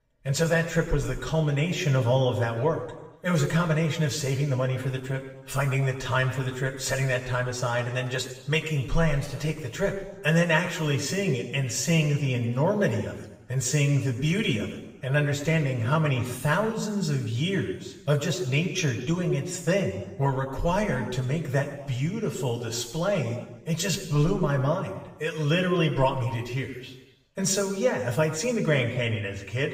And so that trip was the culmination of all of that work. It was a combination of saving the money for the trip, finding the time for the trip, setting that time aside, and then just making plans to take the trip, and then actually seeing it and seeing the enormity of it and seeing the beauty of it. And understanding how many thousands of years of just nature doing its thing were required to make that beautiful display, it just blew my mind. It literally brought me to tears. And so, yeah, if I'd seen the Grand Canyon as a kid,